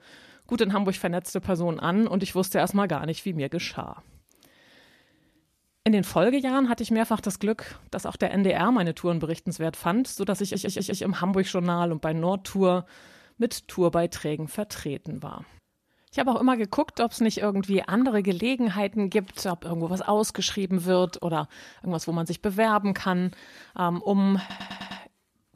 gut in Hamburg vernetzte Personen an und ich wusste erstmal gar nicht, wie mir geschah. In den Folgejahren hatte ich mehrfach das Glück, dass auch der NDR meine Touren berichtenswert fand, sodass ich im Hamburg Journal und bei Nordtour mit Tourbeiträgen vertreten war. Ich habe auch immer geguckt, ob es nicht irgendwie andere Gelegenheiten gibt, ob irgendwo was ausgeschrieben wird oder irgendwas, wo man sich bewerben kann, um